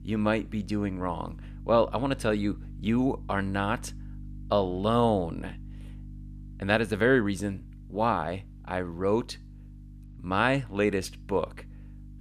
you might be doing wrong well i want to tell you you are not alone and that is the very reason why i wrote my latest book